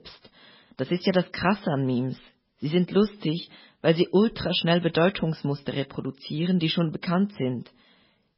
Das ist ja das Krasse an Memes. Sie sind lustig, weil sie ultraschnell Bedeutungsmuster reproduzieren, die schon bekannt sind.